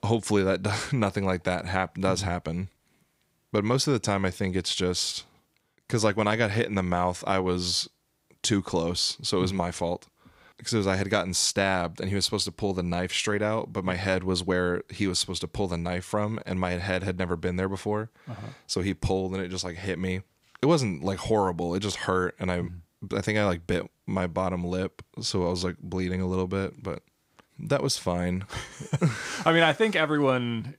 hopefully that does, nothing like that hap- does mm-hmm. happen. But most of the time I think it's just cause like when I got hit in the mouth, I was too close. So it was mm-hmm. my fault. Because I had gotten stabbed, and he was supposed to pull the knife straight out, but my head was where he was supposed to pull the knife from, and my head had never been there before. Uh-huh. So he pulled, and it just like hit me. It wasn't like horrible; it just hurt, and I, mm. I think I like bit my bottom lip, so I was like bleeding a little bit, but that was fine. I mean, I think everyone